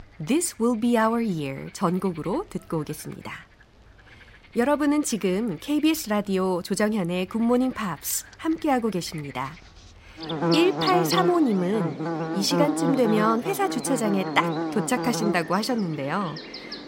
This Will Be Our Year 전곡으로 듣고 오겠습니다. 여러분은 지금 KBS 라디오 조정현의 Good Morning Pops 함께하고 계십니다. 1835님은 이 시간쯤 되면 회사 주차장에 딱 도착하신다고 하셨는데요.